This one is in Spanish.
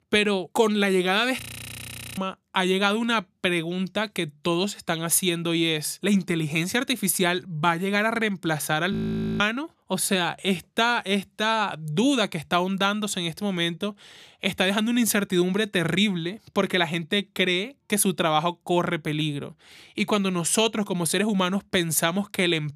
pero con la llegada de esta plataforma ha llegado una pregunta que todos están haciendo y es, ¿la inteligencia artificial va a llegar a reemplazar al humano? O sea, esta, esta duda que está ahondándose en este momento está dejando una incertidumbre terrible porque la gente cree que su trabajo corre peligro. Y cuando nosotros como seres humanos pensamos que el